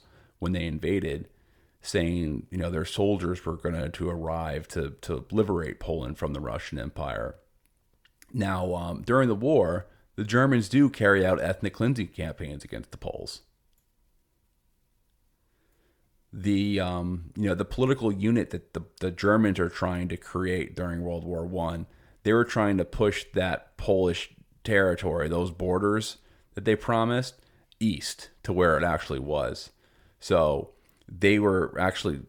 when they invaded, saying, you know, their soldiers were going to arrive to, to liberate Poland from the Russian Empire. Now, um, during the war, the Germans do carry out ethnic cleansing campaigns against the Poles. The um you know the political unit that the, the Germans are trying to create during World War one they were trying to push that Polish territory, those borders that they promised east to where it actually was. So they were actually